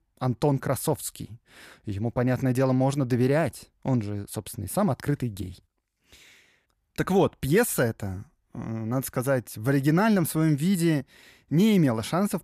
Антон Красовский. Ему, понятное дело, можно доверять. Он же, собственно, и сам открытый гей. Так вот, пьеса эта надо сказать, в оригинальном своем виде не имела шансов